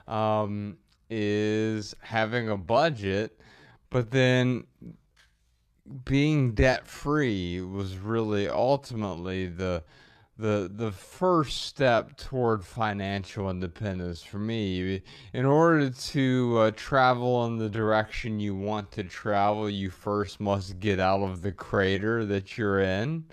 is having a budget. but then being debt free was really ultimately the, the, the first step toward financial independence for me. In order to uh, travel in the direction you want to travel, you first must get out of the crater that you're in and